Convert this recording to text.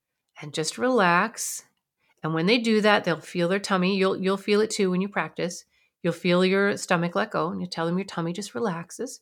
and just relax. And when they do that, they'll feel their tummy. You'll you'll feel it too when you practice. You'll feel your stomach let go and you tell them your tummy just relaxes.